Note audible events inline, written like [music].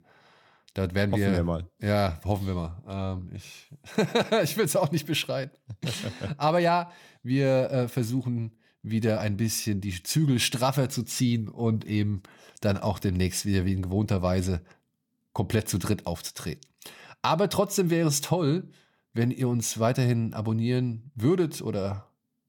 Da werden hoffen wir... wir mal. Ja, hoffen wir mal. Ähm, ich [laughs] ich will es auch nicht beschreiten. [laughs] Aber ja, wir äh, versuchen wieder ein bisschen die Zügel straffer zu ziehen und eben dann auch demnächst wieder wie in gewohnter Weise komplett zu dritt aufzutreten. Aber trotzdem wäre es toll, wenn ihr uns weiterhin abonnieren würdet oder